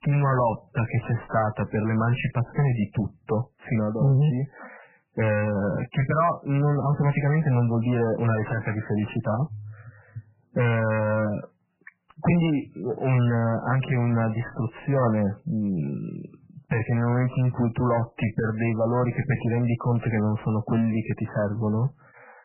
lotta che c'è stata per l'emancipazione di tutto fino ad oggi, mm-hmm. eh, che però non, automaticamente non vuol dire una ricerca di felicità, eh, quindi un, anche una distruzione, perché nel momento in cui tu lotti per dei valori che poi ti rendi conto che non sono quelli che ti servono,